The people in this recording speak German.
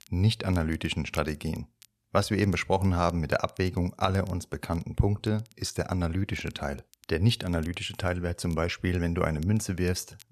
nicht-analytischen Strategien. Was wir eben besprochen haben mit der Abwägung aller uns bekannten Punkte, ist der analytische Teil der nicht analytische Teil wäre zum Beispiel, wenn du eine Münze wirfst,